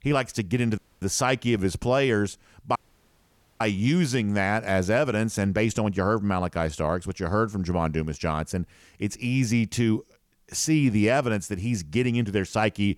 he likes to get into the psyche of his players by using that as evidence. And based on what you heard from Malachi Starks, what you heard from Jamon Dumas Johnson, it's easy to see the evidence that he's getting into their psyche, you